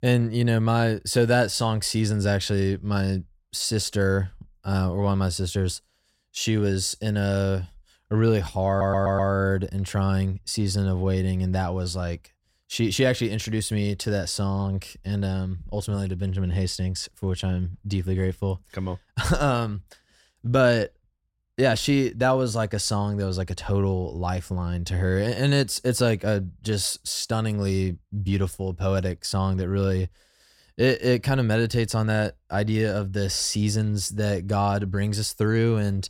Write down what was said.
and you know, my so that song seasons actually my sister uh, or one of my sisters. She was in a a really hard and trying season of waiting, and that was like. She she actually introduced me to that song and um, ultimately to Benjamin Hastings, for which I'm deeply grateful. Come on, um, but yeah, she that was like a song that was like a total lifeline to her, and it's it's like a just stunningly beautiful poetic song that really it it kind of meditates on that idea of the seasons that God brings us through, and